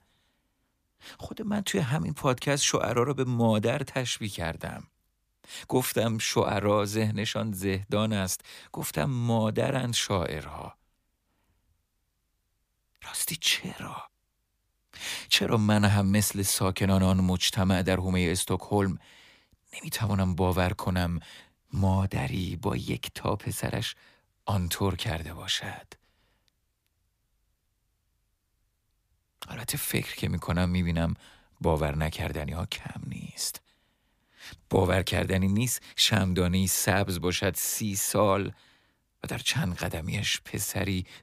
خود من توی همین پادکست شعرا را به مادر تشبیه کردم گفتم شعرا ذهنشان زهدان است گفتم مادرند شاعرها راستی چرا؟ چرا من هم مثل ساکنان آن مجتمع در هومه استکهلم نمیتوانم باور کنم مادری با یک تا پسرش آنطور کرده باشد؟ البته فکر که میکنم میبینم باور نکردنی ها کم نیست باور کردنی نیست شمدانی سبز باشد سی سال و در چند قدمیش پسری